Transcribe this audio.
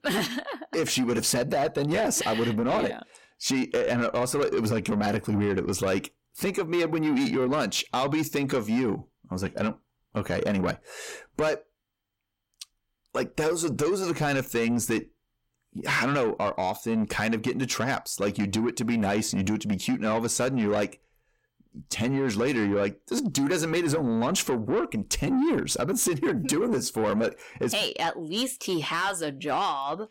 if she would have said that, then yes, I would have been on yeah. it. She and also like, it was like dramatically weird. It was like, "Think of me when you eat your lunch. I'll be think of you." I was like, I don't. Okay. Anyway, but like those are those are the kind of things that I don't know are often kind of get into traps. Like you do it to be nice, and you do it to be cute, and all of a sudden you're like. Ten years later, you're like, this dude hasn't made his own lunch for work in ten years. I've been sitting here doing this for him. It's hey, at least he has a job.